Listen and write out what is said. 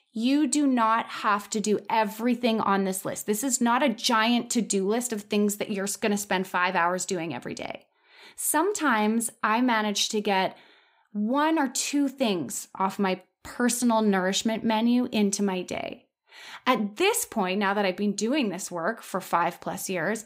you do not have to do everything on this list. This is not a giant to-do list of things that you're going to spend five hours doing every day. Sometimes I manage to get one or two things off my Personal nourishment menu into my day. At this point, now that I've been doing this work for five plus years,